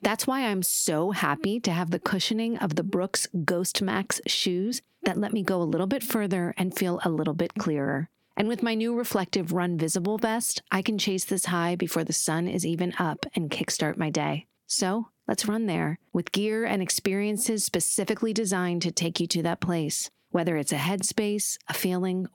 That's why I'm so happy to have the cushioning of the Brooks Ghost Max shoes that let me go a little bit further and feel a little bit clearer. And with my new reflective Run Visible vest, I can chase this high before the sun is even up and kickstart my day. So, Let's run there with gear and experiences specifically designed to take you to that place, whether it's a headspace, a feeling,